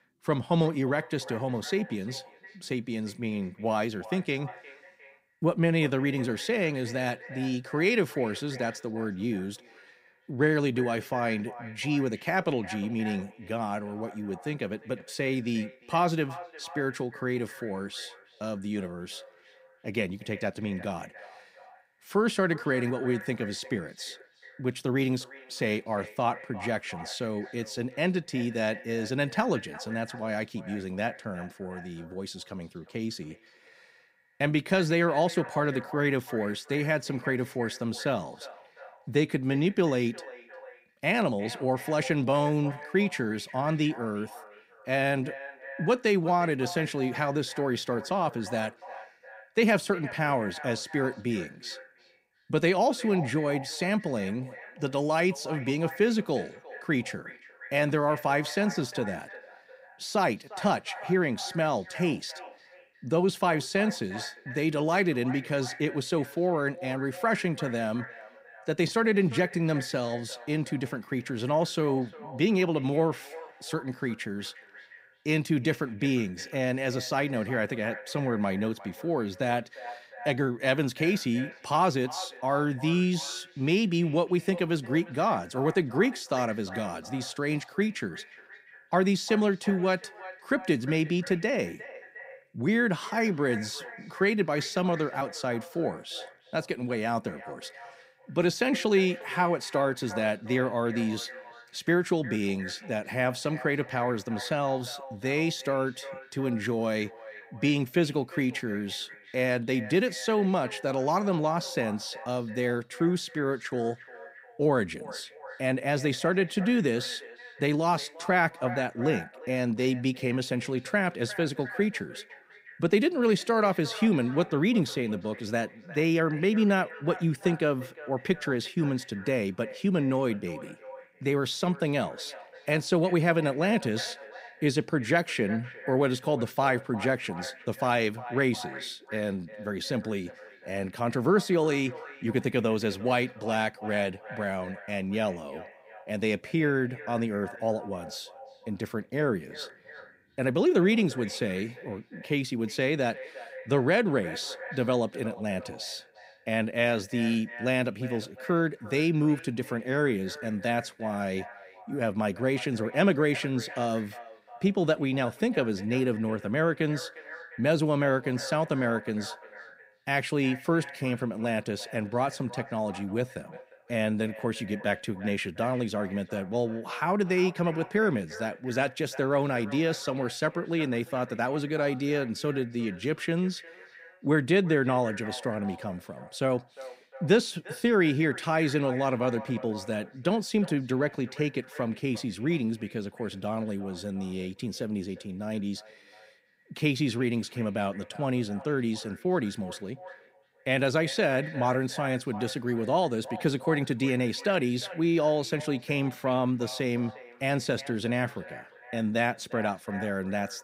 from homo erectus to homo sapiens sapiens being wise or thinking what many of the readings are saying is that the creative forces, that's the word used, rarely do I find G with a capital G meaning God or what you would think of it, but say the positive spiritual creative force of the universe, again, you can take that to mean God, first started creating what we'd think of as spirits, which the readings say are thought projections. So it's an entity that is an intelligence. And that's why I keep using that term for the voices coming through Casey. And because they are also part of the creative force, they had some creative force themselves. They could manipulate animals or flesh and bone creatures on the earth. And what they wanted, essentially, how this story starts off, is that they have certain powers as spirit beings, but they also enjoyed sampling the delights of being a physical creature. And there are five senses to that sight, touch, hearing, smell, taste. Those five senses they delighted in because it was so foreign and refreshing to them that they started injecting themselves into different creatures and also being able to morph certain creatures into different beings. And as a side note here, I think I had somewhere in my notes before is that Edgar Evans Casey posits Are these maybe what we think of as Greek gods or what the Greeks thought of as gods, these strange creatures? Are these similar to what cryptids may be today? Weird hybrids created by some other outside force. That's getting way out there, of course. But essentially, how it starts is that there are these spiritual beings that have some creative powers themselves. They start to enjoy being physical creatures, and they did it so much that a lot of them lost sense of their true spiritual origins. And as they started to do this, they lost track of that link and they became essentially trapped as physical creatures. But they didn't really start off as human. What the readings say in the book is that they are maybe not what you think of or picture as humans today, but humanoid, baby. They were something else. And so, what we have in Atlantis is a projection, or what is called the five projections, the five races. And very simply and controversially, you could think of those as white, black, red, brown, and yellow. And they appeared on the earth all at once in different areas. And I believe the readings would say, or Casey would say, that the red race developed in Atlantis. And as the land upheavals occurred, they moved to different areas. And that's why you have migrations or emigrations of people that we now think of as native North Americans, Mesoamericans, South Americans, actually first came from Atlantis and brought some technology with them and then of course you get back to ignatius donnelly's argument that well how did they come up with pyramids that was that just their own idea somewhere separately and they thought that that was a good idea and so did the egyptians where did their knowledge of astronomy come from so this theory here ties in with a lot of other people's that don't seem to directly take it from casey's readings because of course donnelly was in the 1870s 1890s casey's readings came about in the 20s and 30s and 40s mostly and as I said, modern science would disagree with all this because, according to DNA studies, we all essentially came from the same ancestors in Africa and that spread out from there, and that's